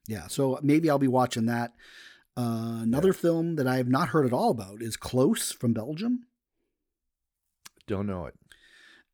Yeah, so maybe I'll be watching that. Uh, another right. film that I have not heard at all about is Close from Belgium. Don't know it.